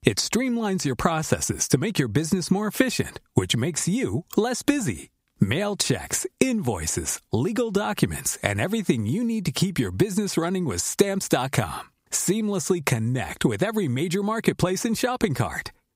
It streamlines your processes to make your business more efficient, which makes you less busy. Mail checks, invoices, legal documents, and everything you need to keep your business running with Stamps.com seamlessly connect with every major marketplace and shopping cart.